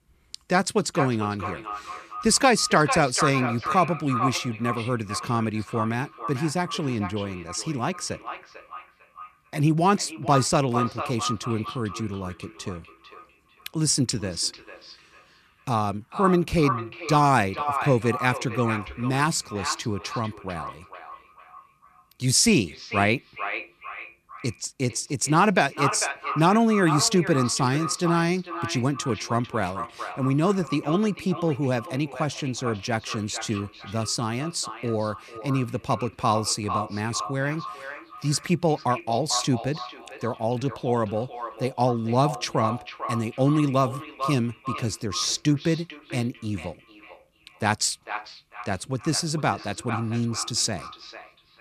That's what's going on here. This guy starts out saying, You probably wish you'd never heard of this comedy format, but he's actually enjoying this. He likes it. And he wants, by subtle implication, to encourage you to like it too listen to this um, herman Cade died of covid after going maskless to a trump rally you see right it's, it's, it's not about it's not only are you stupid in science denying but you went to a trump rally and we know that the only people who have any questions or objections to the science or any of the public policy about mask wearing these people are all stupid they're all deplorable they all love trump and they only love him because they're stupid and evil. That's, that's what this is about. That's what he means to say.